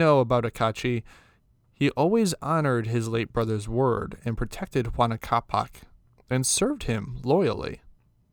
about Akachi, he always honored his late brother's word and protected Huanacapac and served him loyally